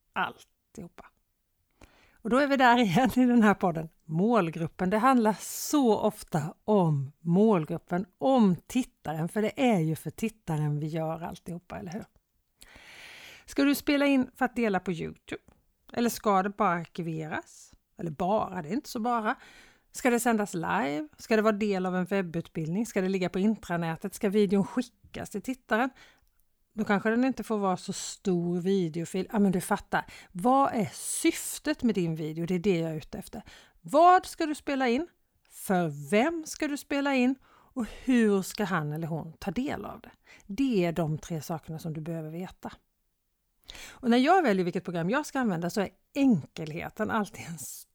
alltihopa. Och då är vi där igen i den här podden. Målgruppen. Det handlar så ofta om målgruppen, om tittaren. För det är ju för tittaren vi gör alltihopa, eller hur? Ska du spela in för att dela på Youtube? Eller ska det bara arkiveras? Eller bara, det är inte så bara. Ska det sändas live? Ska det vara del av en webbutbildning? Ska det ligga på intranätet? Ska videon skickas till tittaren? Nu kanske den inte får vara så stor videofil. Ja, men du fattar. Vad är syftet med din video? Det är det jag är ute efter. Vad ska du spela in? För vem ska du spela in? Och hur ska han eller hon ta del av det? Det är de tre sakerna som du behöver veta. Och när jag väljer vilket program jag ska använda så är enkelheten alltid en